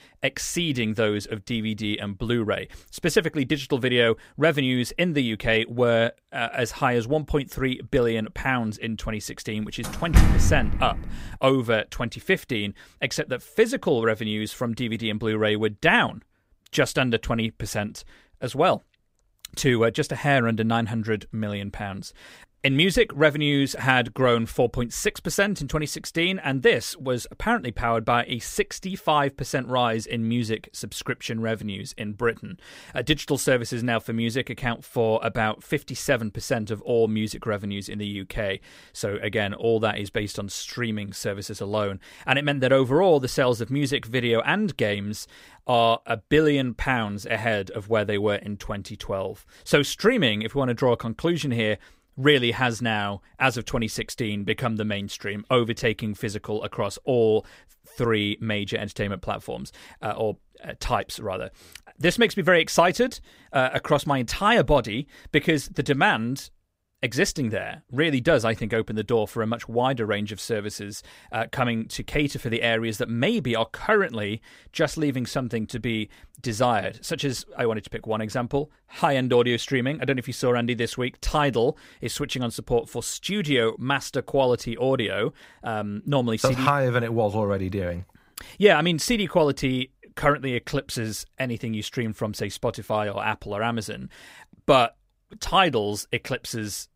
exceeding those of dvd and blu-ray specifically digital video revenues in the uk were uh, as high as 1.3 billion pounds in 2016, which is 20% up over 2015, except that physical revenues from DVD and Blu ray were down just under 20% as well, to uh, just a hair under £900 million. In music, revenues had grown 4.6% in 2016, and this was apparently powered by a 65% rise in music subscription revenues in Britain. Uh, digital services now for music account for about 57% of all music revenues in the UK. So, again, all that is based on streaming services alone. And it meant that overall, the sales of music, video, and games are a billion pounds ahead of where they were in 2012. So, streaming, if we want to draw a conclusion here, Really has now, as of 2016, become the mainstream, overtaking physical across all three major entertainment platforms uh, or uh, types, rather. This makes me very excited uh, across my entire body because the demand. Existing there really does, I think, open the door for a much wider range of services uh, coming to cater for the areas that maybe are currently just leaving something to be desired. Such as, I wanted to pick one example: high-end audio streaming. I don't know if you saw Andy this week. Tidal is switching on support for studio master quality audio. Um, normally, CD- so higher than it was already doing. Yeah, I mean, CD quality currently eclipses anything you stream from, say, Spotify or Apple or Amazon, but. Titles eclipses